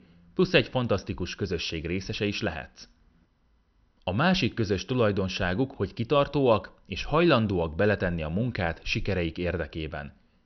plusz egy fantasztikus közösség részese is lehetsz. A másik közös tulajdonságuk, hogy kitartóak és hajlandóak beletenni a munkát sikereik érdekében.